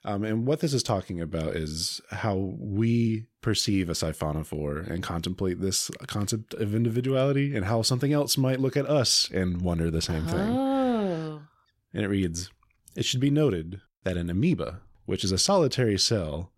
um, and what this is talking about is how we perceive a siphonophore and contemplate this concept of individuality, and how something else might look at us and wonder the same oh. thing. Oh. And it reads: It should be noted that an amoeba which is a solitary cell